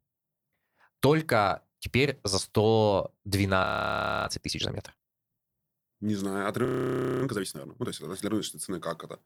Только... Теперь за 112 тысяч за метр. Не знаю. От рынка зависит, наверное. Ну, то есть, для рыночной цены, как это?